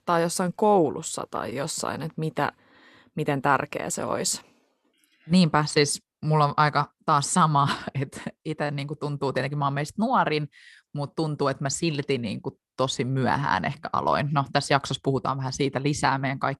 jossain koulussa tai jossain, että mitä, miten tärkeää se olisi. Niinpä siis, mulla on aika taas sama, että itse tuntuu, tietenkin mä oon meistä nuorin, mutta tuntuu, että mä silti tosi myöhään ehkä aloin, no tässä jaksossa puhutaan vähän siitä lisää meidän